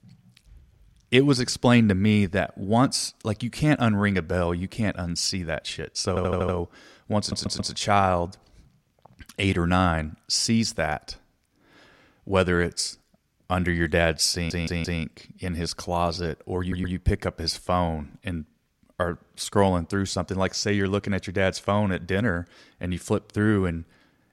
it was explained to me that once like you can't unring a bell you can't unsee that shit so once a child eight or nine sees that whether it's under your dad's sink in his closet or you pick up his phone and are scrolling through something like say you're looking at your dad's phone at dinner and you flip through and